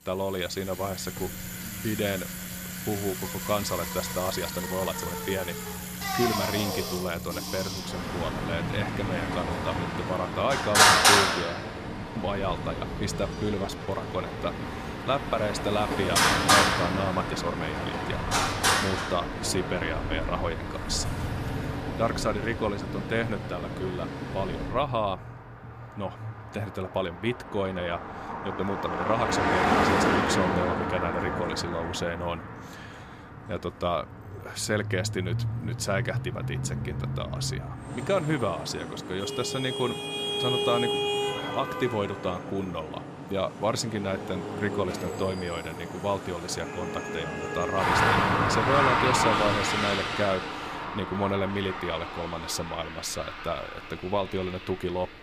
täällä oli ja siinä vaiheessa kun Biden puhuu koko kansalle tästä asiasta, niin voi olla, että semmoinen pieni kylmä rinki tulee tuonne persuksen puolelle, että ehkä meidän kannattaa nyt varata aikaa vähän puutyö vajalta ja pistää pylväsporakonetta läppäreistä läpi ja vaihtaa naamat ja sormenjäljet ja muuttaa siperiaa meidän rahojen kanssa. Darksidin rikolliset on tehnyt täällä kyllä paljon rahaa, no tehnyt täällä paljon bitcoineja, joiden muuttaminen rahaksi on tietenkin sitten se yksi ongelma, mikä näillä rikollisilla usein on. Ja tota, selkeästi nyt, nyt säikähtivät itsekin tätä asiaa. Mikä on hyvä asia, koska jos tässä niin kun sanotaan niin kuin aktivoidutaan kunnolla ja varsinkin näiden rikollisten toimijoiden niin kuin valtiollisia kontakteja aletaan ravistelemaan, niin se voi olla, että jossain vaiheessa näille käy niin kuin monelle militialle kolmannessa maailmassa, että, että, kun valtiollinen tuki